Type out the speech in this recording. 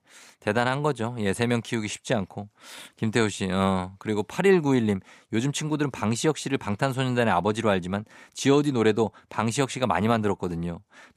대단한 거죠. 예, 세명 키우기 쉽지 않고. 김태호 씨, 어, 그리고 8191님. 요즘 친구들은 방시혁 씨를 방탄소년단의 아버지로 알지만, 지오디 노래도 방시혁 씨가 많이 만들었거든요.